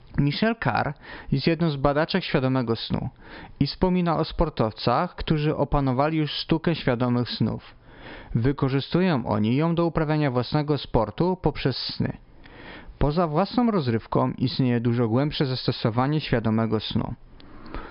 Michel Carr jest jednym z badaczek świadomego snu i wspomina o sportowcach, którzy opanowali już sztukę świadomych snów. Wykorzystują oni ją do uprawiania własnego sportu poprzez sny. Poza własną rozrywką istnieje dużo głębsze zastosowanie świadomego snu.